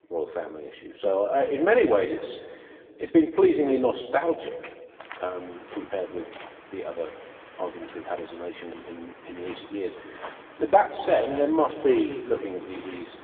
royal family issues. So uh, in many ways, it's it's been pleasingly nostalgic um, compared with the other. Arguments we've had as a nation in, in, in recent years. That said, I mean, there must be, looking at the, these